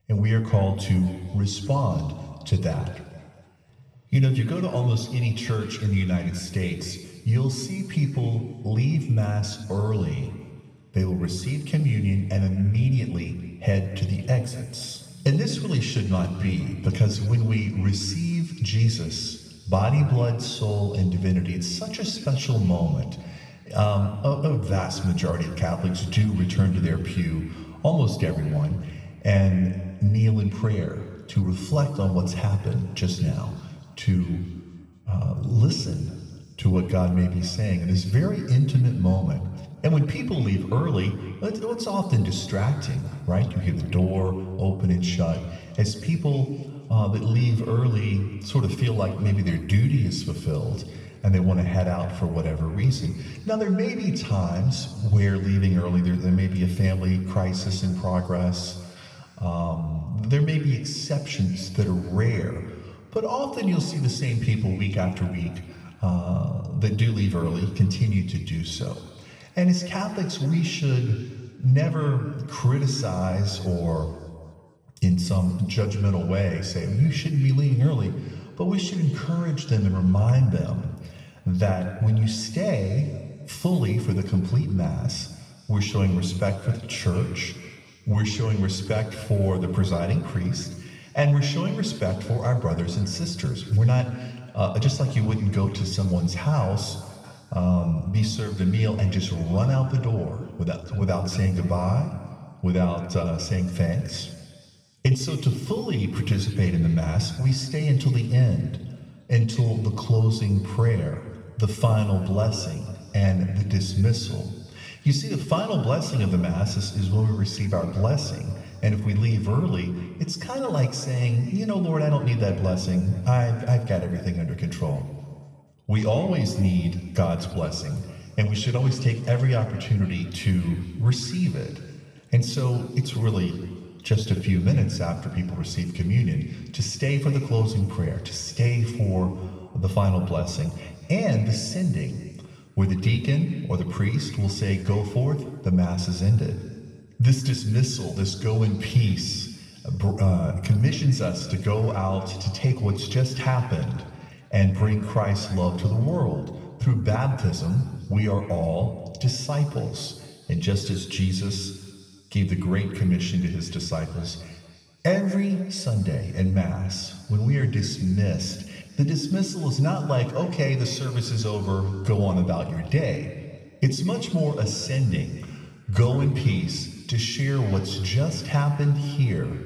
and we are called to respond to that. You know, if you go to almost any church in the United States, you'll see people leave Mass early. They will receive communion and immediately head to the exits. And this really should not be, because when we receive Jesus, body, blood, soul, and divinity, it's such a special moment. Um, a, a vast majority of Catholics do return to their pew, almost everyone, and kneel in prayer to reflect on what's happened just now. To uh, listen to what God may be saying in this very intimate moment. And when people leave early, it's, it's often distracting, right? You hear the door open and shut. As people uh, that leave early sort of feel like maybe their duty is fulfilled and they want to head out for whatever reason. Now, there may be times where leaving early, there, there may be a family crisis in progress, um, there may be exceptions that are rare. But often you'll see the same people week after week uh, that do leave early continue to do so. And as Catholics, we should never criticize or in some judgmental way say, well, you shouldn't be leaving early. But we should encourage them and remind them that when you stay fully for the complete Mass, we're showing respect for the church. We're showing respect for the presiding priest, and we're showing respect for our brothers and sisters. We're not uh, just like you wouldn't go to someone's house, um, be served a meal, and just run out the door without, without saying goodbye, without uh, saying thanks. And so, to fully participate in the Mass, we stay until the end, until the closing prayer the final blessing and the dismissal you see the final blessing of the mass is, is when we receive our blessing and if we leave early it's kind of like saying you know lord i don't need that blessing i I've, I've got everything under control we always need god's blessing and we should always take every opportunity to receive it and so it's really just a few minutes after people receive communion to stay for the closing prayer to stay for the final blessing and the sending, where the deacon or the priest will say, Go forth, the Mass is ended. This dismissal, this go in peace, uh, commissions us to go out to take what's just happened and bring Christ's love to the world. Through baptism, we are all disciples. And just as Jesus gave the great commission to his disciples, Every Sunday at Mass, when we are dismissed, the dismissal is not like, okay, the service is over, go on about your day. It's much more ascending, go in peace, to share what's just happened here,